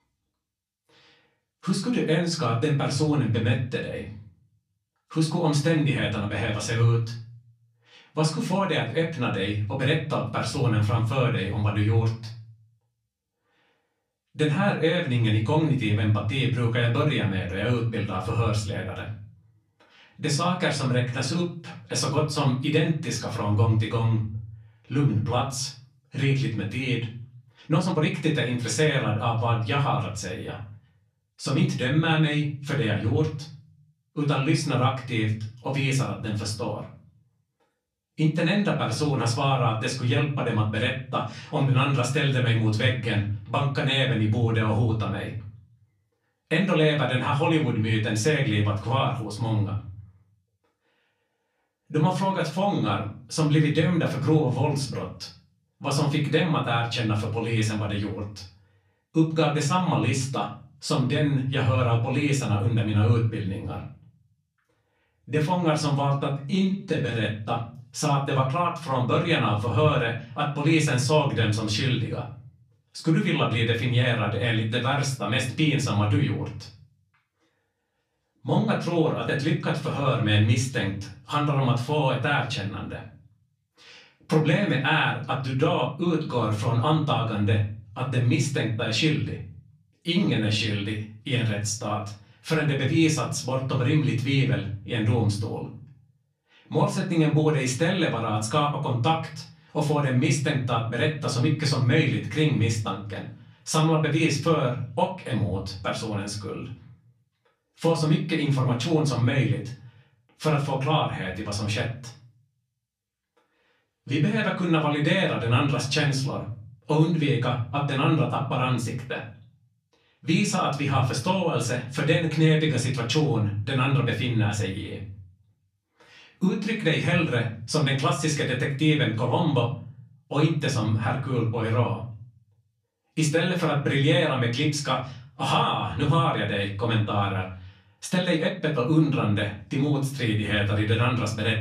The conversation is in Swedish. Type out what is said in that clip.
Hur skulle du önska att den personen bemötte dig? Hur skulle omständigheterna behöva se ut? Vad skulle få dig att öppna dig och berätta åt personen framför dig om vad du gjort? Den här övningen i kognitiv empati brukar jag börja med och jag utbildar förhörsledare. De saker som räknas upp är så gott som identiska från gång till gång. Lugn plats, rikligt med tid. Någon som på riktigt är intresserad av vad jag har att säga som inte dömer mig för det jag gjort utan lyssnar aktivt och visar att den förstår. Inte en enda person har svarat att det skulle hjälpa dem att berätta om den andra ställde mig mot väggen, bankade näven i bordet och hotade mig. Ändå lever den här Hollywoodmyten seglivat kvar hos många. De har frågat fångar som blivit dömda för grova våldsbrott vad som fick dem att erkänna för polisen vad de gjort, uppgav det samma lista som den jag hör av poliserna under mina utbildningar. De fångar som valt att inte berätta sa att det var klart från början av förhöret att polisen såg dem som skyldiga. Skulle du vilja bli definierad enligt det värsta, mest pinsamma du gjort? Många tror att ett lyckat förhör med en misstänkt handlar om att få ett erkännande. Problemet är att du då utgår från antagandet att den misstänkta är skyldig. Ingen är skyldig i en rättsstat förrän det bevisats bortom rimligt tvivel i en domstol. Målsättningen borde istället vara att skapa kontakt och få den misstänkta att berätta så mycket som möjligt kring misstanken, samla bevis för och emot personens skuld. Få så mycket information som möjligt för att få klarhet i vad som skett. Vi behöver kunna validera den andras känslor och undvika att den andra tappar ansikte. Visa att vi har förståelse för den knepiga situation den andra befinner sig i. Uttryck dig hellre som den klassiska detektiven Colombo och inte som Hercule Poirot. Istället för att briljera med klipska ”aha, nu har jag dig”-kommentarer ställ dig öppet och undrande till motstridigheter i den andras